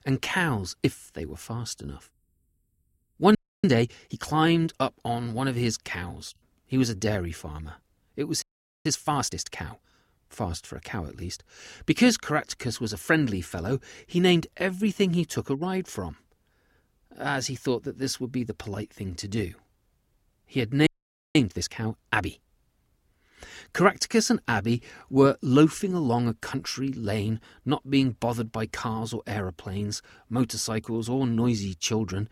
and cows if they were fast enough. One day he climbed up on one of his cows. He was a dairy farmer. It was his fastest cow, fast for a cow at least. Because Caractacus was a friendly fellow, he named everything he took a ride from, as he thought that this would be the polite thing to do. He had named this cow Abby. Caractacus and Abby were loafing along a country lane, not being bothered by cars or aeroplanes, motorcycles, or noisy children,